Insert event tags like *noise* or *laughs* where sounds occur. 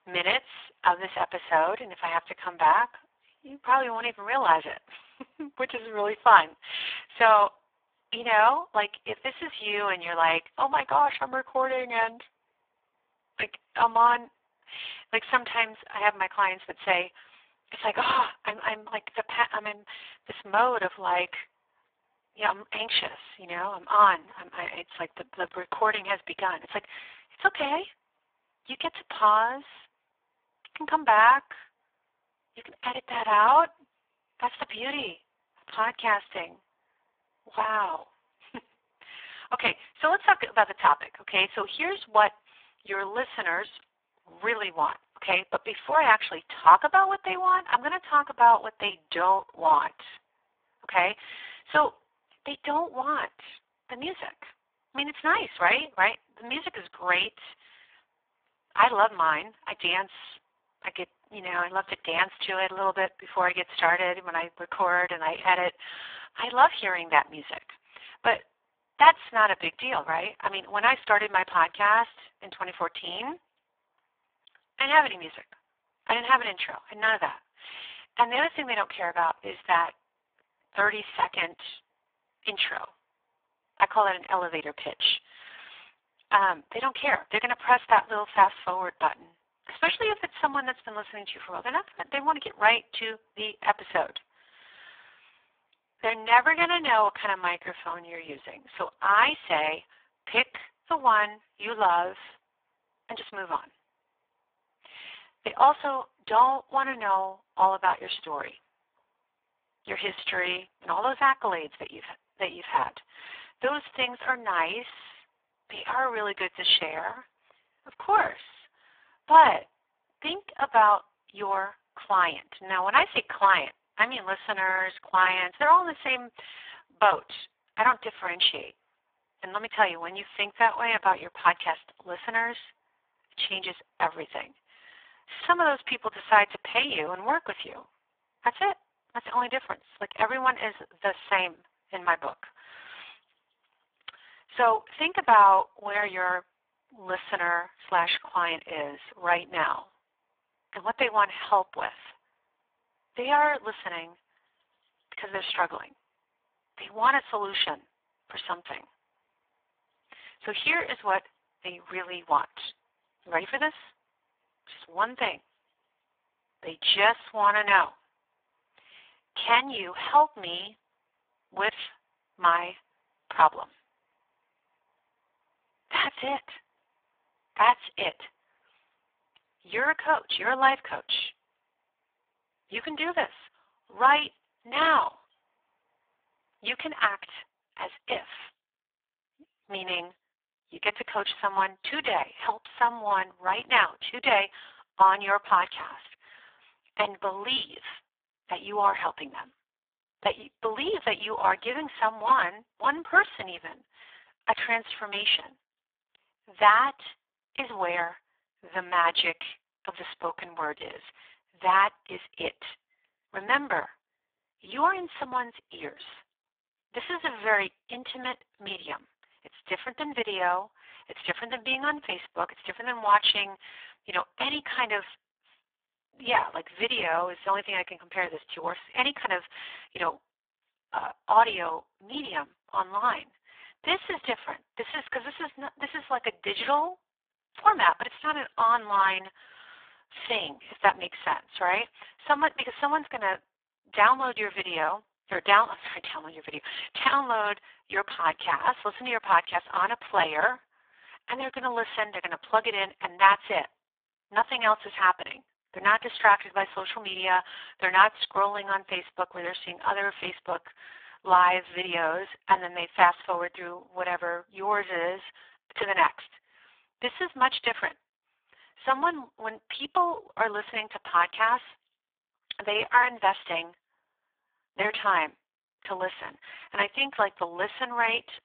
minutes of this episode. And if I have to come back, you probably won't even realize it, which is really fun, so you know, like if this is you and you're like, "Oh my gosh, I'm recording, and like I'm on like sometimes I have my clients that say it's like oh i'm I'm like the pa- I'm in this mode of like you know, I'm anxious, you know, i'm on i'm i it's like the the recording has begun, it's like it's okay, you get to pause, you can come back." You can edit that out. That's the beauty of podcasting. Wow. *laughs* okay. So let's talk about the topic. Okay. So here's what your listeners really want. Okay. But before I actually talk about what they want, I'm going to talk about what they don't want. Okay. So they don't want the music. I mean, it's nice, right? Right. The music is great. I love mine. I dance. I get, you know, I love to dance to it a little bit before I get started when I record and I edit. I love hearing that music, but that's not a big deal, right? I mean, when I started my podcast in 2014, I didn't have any music. I didn't have an intro. I had none of that. And the other thing they don't care about is that 30 second intro. I call it an elevator pitch. Um, they don't care. They're going to press that little fast forward button especially if it's someone that's been listening to you for a while they're not going to they want to get right to the episode they're never going to know what kind of microphone you're using so i say pick the one you love and just move on they also don't want to know all about your story your history and all those accolades that you've that you've had those things are nice they are really good to share of course but think about your client. Now, when I say client, I mean listeners, clients. They're all in the same boat. I don't differentiate. And let me tell you, when you think that way about your podcast listeners, it changes everything. Some of those people decide to pay you and work with you. That's it, that's the only difference. Like everyone is the same in my book. So think about where your Listener slash client is right now, and what they want help with. They are listening because they're struggling. They want a solution for something. So here is what they really want. Ready for this? Just one thing. They just want to know Can you help me with my problem? That's it. That's it. You're a coach, you're a life coach. You can do this right now. You can act as if meaning you get to coach someone today, help someone right now today on your podcast and believe that you are helping them. That you believe that you are giving someone one person even a transformation. That is where the magic of the spoken word is that is it remember you're in someone's ears this is a very intimate medium it's different than video it's different than being on facebook it's different than watching you know any kind of yeah like video is the only thing i can compare this to or any kind of you know uh, audio medium online this is different this is cuz this is not this is like a digital format but it's not an online thing if that makes sense right someone because someone's gonna download your video or download i'm sorry download your video download your podcast listen to your podcast on a player and they're gonna listen they're gonna plug it in and that's it nothing else is happening they're not distracted by social media they're not scrolling on facebook where they're seeing other facebook live videos and then they fast forward through whatever yours is to the next this is much different someone when people are listening to podcasts they are investing their time to listen and i think like the listen rate